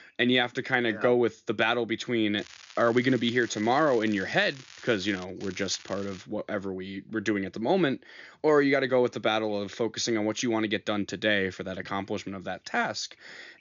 and you have to kind of yeah. go with the battle between are we going to be here tomorrow in your head because you know we're just part of whatever we, we're doing at the moment or you got to go with the battle of focusing on what you want to get done today for that accomplishment of that task and it's